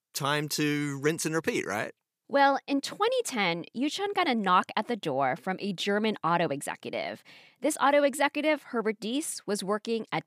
time to rinse and repeat, right? Well, in 2010, Yuchun got a knock at the door from a German auto executive. This auto executive, Herbert Diess, was working at